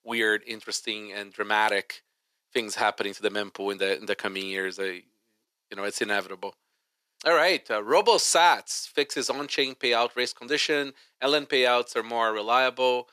weird interesting and dramatic things happening to the mempool in the in the coming years I, you know it's inevitable all right uh, robosats fixes on-chain payout race condition ln payouts are more reliable